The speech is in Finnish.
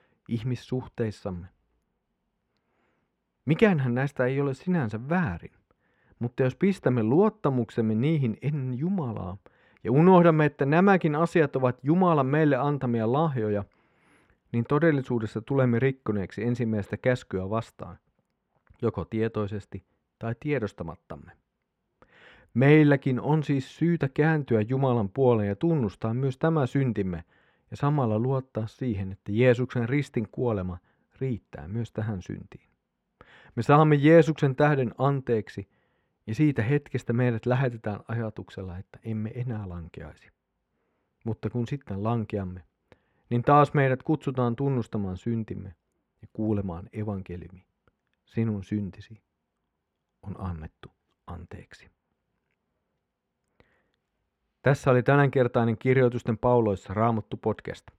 ihmissuhteissamme. Mikäänhän näistä ei ole sinänsä väärin, mutta jos pistämme luottamuksemme niihin ennen Jumalaa ja unohdamme, että nämäkin asiat ovat Jumala meille antamia lahjoja, niin todellisuudessa tulemme rikkoneeksi ensimmäistä käskyä vastaan joko tietoisesti tai tiedostamattamme. Meilläkin on siis syytä kääntyä Jumalan puoleen ja tunnustaa myös tämä syntimme ja samalla luottaa siihen, että Jeesuksen ristin kuolema riittää myös tähän syntiin. Me saamme Jeesuksen tähden anteeksi ja siitä hetkestä meidät lähetetään ajatuksella, että emme enää lankeaisi. Mutta kun sitten lankeamme, niin taas meidät kutsutaan tunnustamaan syntimme ja kuulemaan evankeliumi sinun syntisi on annettu anteeksi. Tässä oli tämänkertainen kirjoitusten pauloissa raamattu podcast.